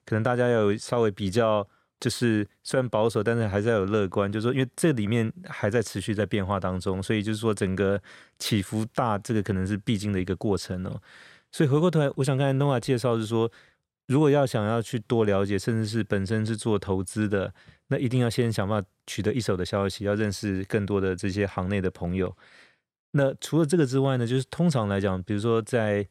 可能大家要有稍微比较。就是虽然保守，但是还是要有乐观。就是说，因为这里面还在持续在变化当中，所以就是说，整个起伏大，这个可能是必经的一个过程哦、喔。所以回过头来，我想跟才 n o a 介绍是说，如果要想要去多了解，甚至是本身是做投资的，那一定要先想办法取得一手的消息，要认识更多的这些行内的朋友。那除了这个之外呢，就是通常来讲，比如说在